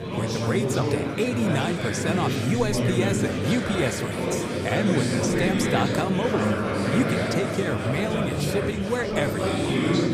with rates up to 89% off USPS and UPS rates, and with the Stamps.com mobile app. You can take care of mailing and shipping wherever you are.